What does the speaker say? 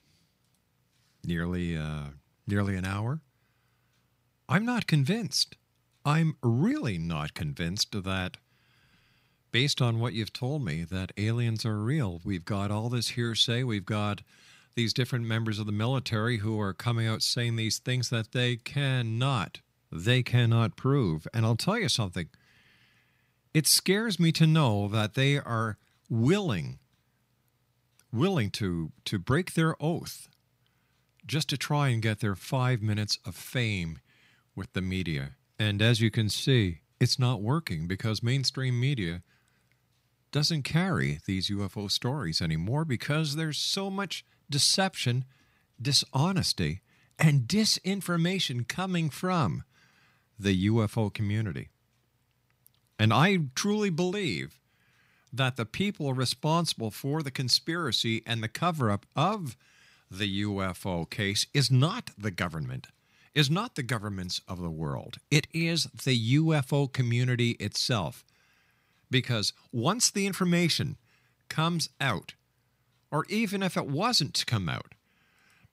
nearly uh, nearly an hour i'm not convinced. i'm really not convinced that based on what you've told me that aliens are real. we've got all this hearsay. we've got these different members of the military who are coming out saying these things that they cannot, they cannot prove. and i'll tell you something. it scares me to know that they are willing, willing to, to break their oath just to try and get their five minutes of fame. With the media. And as you can see, it's not working because mainstream media doesn't carry these UFO stories anymore because there's so much deception, dishonesty, and disinformation coming from the UFO community. And I truly believe that the people responsible for the conspiracy and the cover up of the UFO case is not the government. Is not the governments of the world. It is the UFO community itself. Because once the information comes out, or even if it wasn't to come out,